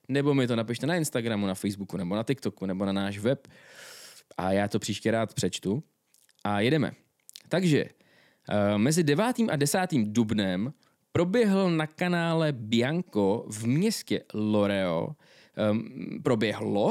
nebo mi to napište na Instagramu, na Facebooku, nebo na TikToku, nebo na náš web. A já to příště rád přečtu, a jedeme. Takže uh, mezi 9. a 10. dubnem proběhl na kanále Bianco v městě Loreo um, proběhlo